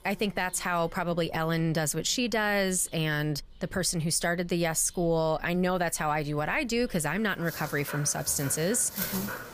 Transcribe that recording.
I think that's how probably Ellen does what she does and the person who started the Yes School. I know that's how I do what I do because I'm not in recovery from substances.